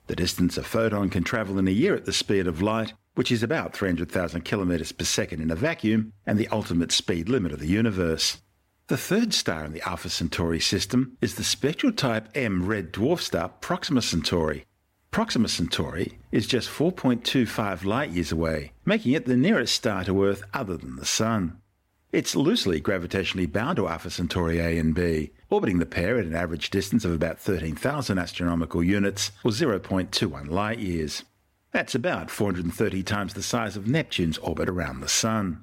the distance a photon can travel in a year at the speed of light, which is about 300,000 kilometers per second in a vacuum and the ultimate speed limit of the universe. The third star in the Alpha Centauri system is the spectral type M red dwarf star Proxima Centauri. Proxima Centauri is just 4.25 light-years away, making it the nearest star to Earth other than the Sun. It's loosely gravitationally bound to Alpha Centauri A and B, orbiting the pair at an average distance of about 13,000 astronomical units or 0.21 light-years. That's about 430 times the size of Neptune's orbit around the Sun.